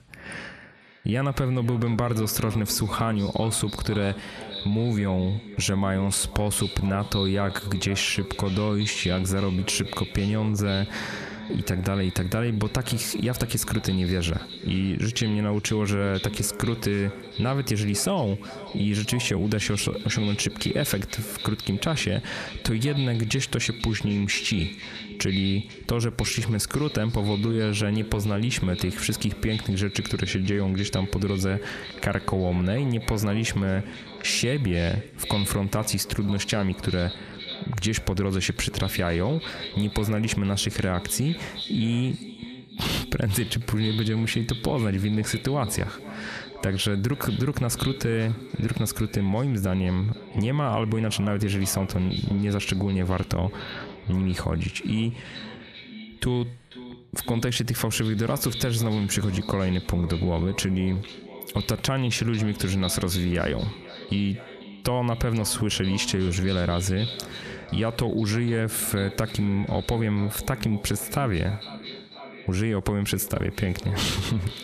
Ja na pewno byłbym bardzo ostrożny w słuchaniu osób, które mówią, że mają sposób na to, jak gdzieś szybko dojść, jak zarobić szybko pieniądze itd., itd., bo takich, ja w takie skróty nie wierzę. I życie mnie nauczyło, że takie skróty, nawet jeżeli są i rzeczywiście uda się osiągnąć szybki efekt w krótkim czasie, to jednak gdzieś to się później mści. Czyli. To, że poszliśmy skrótem powoduje, że nie poznaliśmy tych wszystkich pięknych rzeczy, które się dzieją gdzieś tam po drodze karkołomnej, nie poznaliśmy siebie w konfrontacji z trudnościami, które gdzieś po drodze się przytrafiają, nie poznaliśmy naszych reakcji i prędzej czy później będziemy musieli to poznać w innych sytuacjach. Także dróg druk, druk na, na skróty moim zdaniem nie ma, albo inaczej nawet jeżeli są, to nie za szczególnie warto nimi chodzić. I tu w kontekście tych fałszywych doradców też znowu mi przychodzi kolejny punkt do głowy, czyli otaczanie się ludźmi, którzy nas rozwijają. I to na pewno słyszeliście już wiele razy. Ja to użyję w takim opowiem, w takim przedstawie. Użyję, opowiem, przedstawie pięknie.